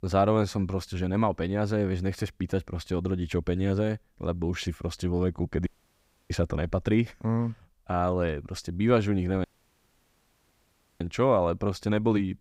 Zároveň som proste že nemal peniaze, vieš, nechceš pýtať proste od rodičov peniaze, lebo už si proste vo veku, kedy sa to nepatrí, mm. ale proste bývaš u nich, neviem čo, ale proste neboli